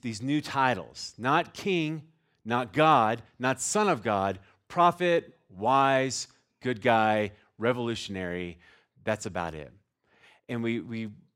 these new titles not king not god not son of god prophet wise good guy revolutionary that's about it and we we